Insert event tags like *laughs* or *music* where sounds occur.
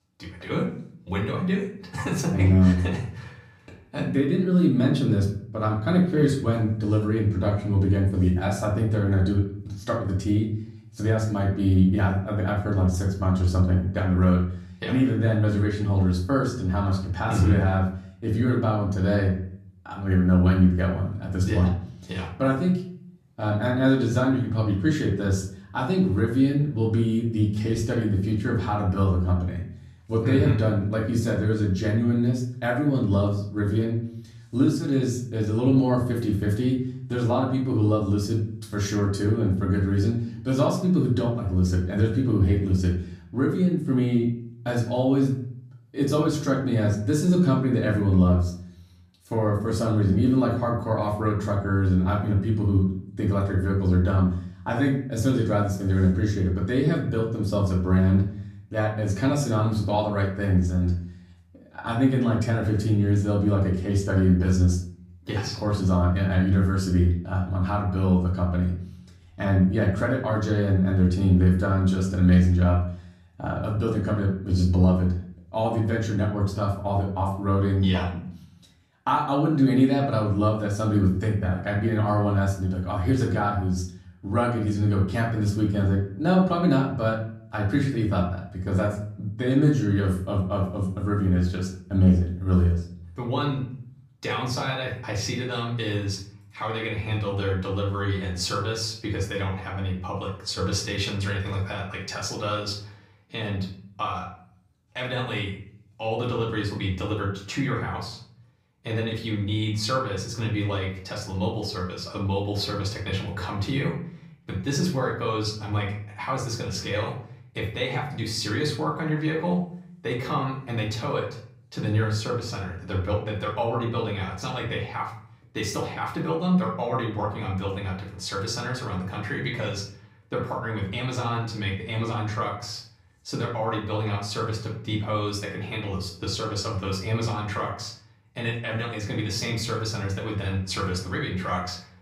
do I do it? When do I do it? *laughs* it's like, I know. *laughs* uh, They didn't really mention this, but I'm kind of curious when delivery and production will begin for the S. I think they're going to do, start with the T. So the S might be, yeah, I've heard like six months or something down the road. Yeah. And even then, reservation holders first and how much capacity mm-hmm. they have. If you were to buy one today, I don't even know when you'd get one at this point. Yeah, yeah. But I think, um, and as a designer, you can probably appreciate this. I think Rivian will be the case study in the future of how to build a company. What they mm-hmm. have done, like you said, there is a genuineness. Everyone loves Rivian. Lucid is, is a little more 50-50. There's a lot of people who love Lucid for sure, too, and for good reason. But there's also people who don't like Lucid, and there's people who hate Lucid. Rivian for me has always it's always struck me as this is a company that everyone loves. For, for some reason, even like hardcore off road truckers and you know people who think electric vehicles are dumb, I think as soon as they drive this thing, they're gonna appreciate it. But they have built themselves a brand that is kind of synonymous with all the right things. And I think in like ten or fifteen years, there'll be like a case study in business yes. courses on you know, at university um, on how to build a company. And yeah, credit R J and and their team. They've done just an amazing job uh, of building a company which is beloved. All the adventure network stuff, all the off-roading, yeah. off roading. Yeah. I wouldn't do any of that, but I would love that somebody would think that. Like I'd be in an R ones and they'd be like, Oh, here's a guy who's rugged, he's gonna go camping this weekend. I was like, No, probably not, but I appreciate that you thought that because that's the imagery of of of, of, of Rivian is just amazing. It really is. The one downside I, I see to them is how are they gonna handle their delivery and service because they don't have any public service stations or anything like that, like Tesla does. And uh, evidently all the deliveries will be delivered to your house and then if you need service it's going to be like tesla mobile service a mobile service technician will come to you but this is where it goes i'm like how is this going to scale if they have to do serious work on your vehicle they come and they tow it to the nearest service center that they're built that they're already building out it's not like they have they still have to build them they're already working on building out different service centers around the country because they're partnering with amazon to make the amazon trucks so they're already building out service depots that can handle this, the service of those amazon trucks and it evidently is going to be the same service centers that would then service the Rivian trucks